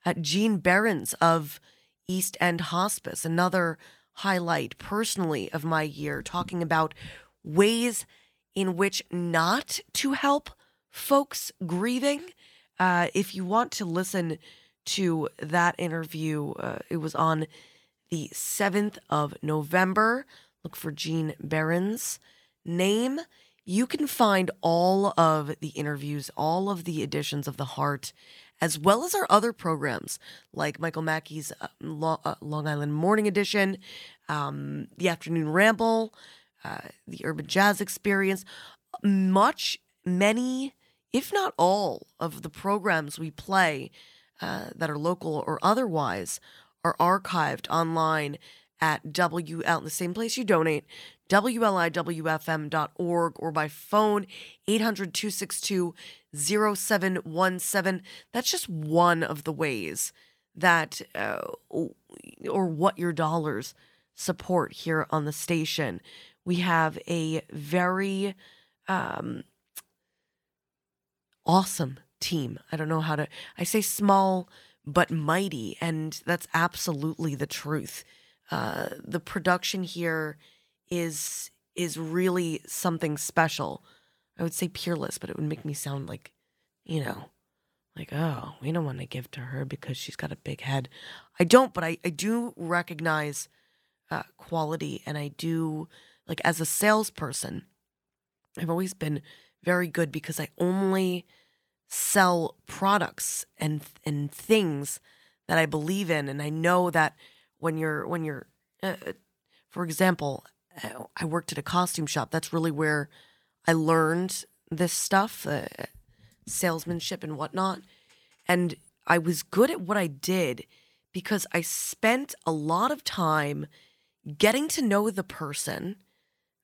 at Jean Berens of East End Hospice. Another highlight personally of my year talking about ways in which not to help folks grieving. Uh, if you want to listen to that interview, uh, it was on the 7th of November. Look for Gene Barron's name. You can find all of the interviews, all of the editions of The Heart, as well as our other programs like Michael Mackey's uh, Lo- uh, Long Island Morning Edition, um, The Afternoon Ramble, uh, The Urban Jazz Experience, much, many, if not all of the programs we play uh, that are local or otherwise are archived online at w out in the same place you donate WLIWFM.org or by phone 800-262-0717 that's just one of the ways that uh, or what your dollars support here on the station we have a very um, Awesome team. I don't know how to I say small but mighty and that's absolutely the truth. Uh the production here is is really something special. I would say peerless, but it would make me sound like, you know, like, oh, we don't want to give to her because she's got a big head. I don't, but I, I do recognize uh quality and I do like as a salesperson, I've always been very good because I only sell products and, and things that I believe in. And I know that when you're when you're, uh, for example, I worked at a costume shop. That's really where I learned this stuff, uh, salesmanship and whatnot. And I was good at what I did because I spent a lot of time getting to know the person